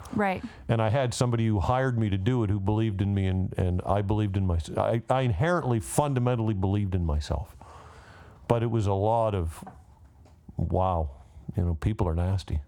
Right. And I had somebody who hired me to do it who believed in me, and and I believed in myself. I I inherently, fundamentally believed in myself. But it was a lot of, wow, you know, people are nasty.